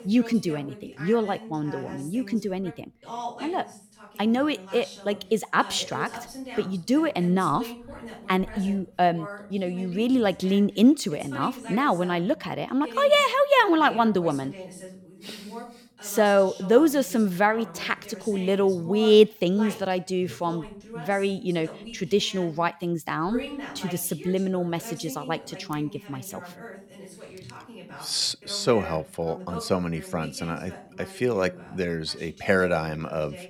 you can do anything you're like wonder woman you can do anything now look i know it, it like is abstract but you do it enough and you um you know you really like lean into it enough now when i look at it i'm like oh yeah hell yeah i'm like wonder woman so those are some very tactical, little, weird things that I do from very you know traditional write things down to the subliminal messages I like to try and give myself. So helpful on so many fronts, and I, I feel like there's a paradigm of